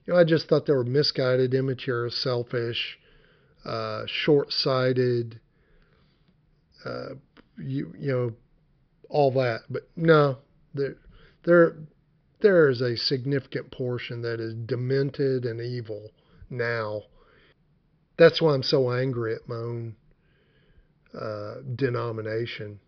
you know, I just thought they were misguided, immature, selfish. Uh, short-sighted uh, you you know all that but no there, there there is a significant portion that is demented and evil now that's why I'm so angry at my own uh, denomination